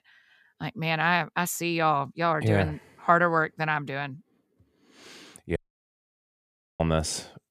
Like, man, I I see y'all y'all are doing yeah. harder work than I'm doing. Yeah, on this.